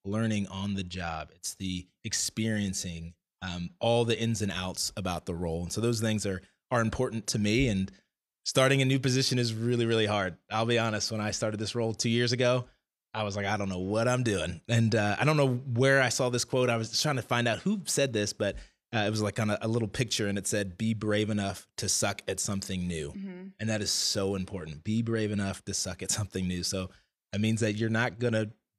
learning on the job. It's the experiencing um, all the ins and outs about the role, and so those things are are important to me. And starting a new position is really really hard. I'll be honest. When I started this role two years ago, I was like, I don't know what I'm doing, and uh, I don't know where I saw this quote. I was just trying to find out who said this, but uh, it was like on a, a little picture, and it said, "Be brave enough to suck at something new," mm-hmm. and that is so important. Be brave enough to suck at something new. So. It means that you're not gonna